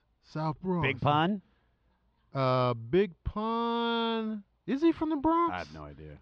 Bronx Big Pun Uh Big Pun is he from the Bronx? I've no idea. I can't